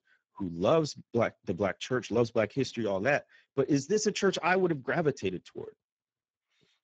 who loves Black, the Black church, loves Black history, all that, but is this a church I would have gravitated toward?